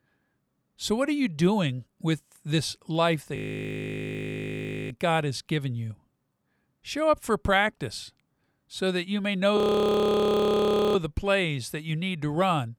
So, what are you doing with this life that God has given you? Show up for practice so that you may know the plays that you need to run